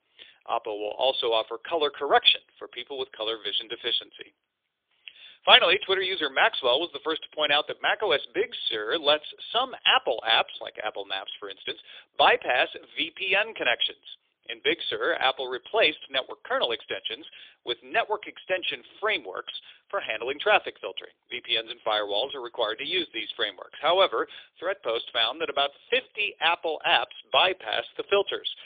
Oppo will also offer color correction for people with color vision deficiency. Finally, Twitter user Maxwell was the first to point out that macOS Big Sur lets some Apple apps, like Apple Maps for instance, bypass VPN connections. In Big Sur, Apple replaced network kernel extensions with network extension frameworks for handling traffic filtering. VPNs and firewalls are required to use these frameworks. However, ThreatPost found that about 50 Apple apps bypass the filters.